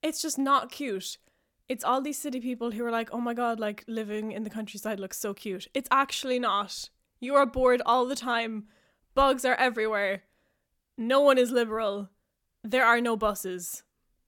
It's just not cute. It's all these city people who are like, oh my god, like living in the countryside looks so cute. It's actually not. You are bored all the time. Bugs are everywhere. No one is liberal. There are no buses.